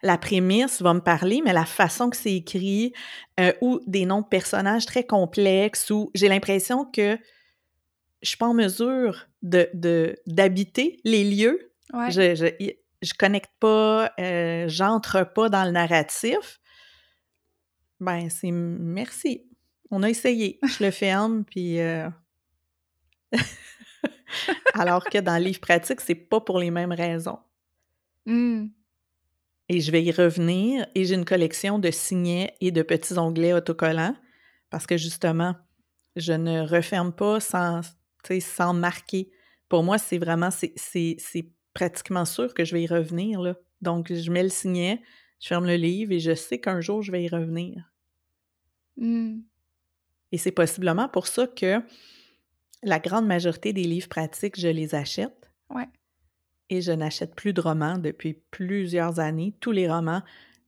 la prémisse va me parler, mais la façon que c'est écrit, euh, ou des noms de personnages très complexes, ou j'ai l'impression que je suis pas en mesure de, de, d'habiter les lieux. Ouais. Je ne je, je connecte pas, euh, j'entre pas dans le narratif. ben c'est merci. On a essayé. Je le ferme, puis. Euh... alors que dans le livre pratique c'est pas pour les mêmes raisons. Mm. Et je vais y revenir et j'ai une collection de signets et de petits onglets autocollants parce que justement je ne referme pas sans, sans marquer pour moi c'est vraiment c'est, c'est, c'est pratiquement sûr que je vais y revenir là. donc je mets le signet, je ferme le livre et je sais qu'un jour je vais y revenir. Mm. Et c'est possiblement pour ça que... La grande majorité des livres pratiques, je les achète. Ouais. Et je n'achète plus de romans depuis plusieurs années. Tous les romans,